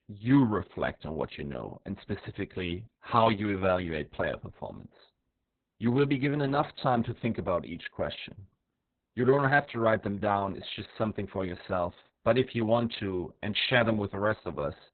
you reflect on what you know and specifically how you evaluate player performance. You will be given enough time to think about each question. You don't have to write them down, it's just something for yourself. But if you want to and share them with the rest of us,